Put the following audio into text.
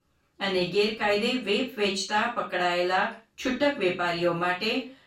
અને ગેરકાયદે વેપ વેચતા પકડાયેલા છૂટક વેપારીઓ માટે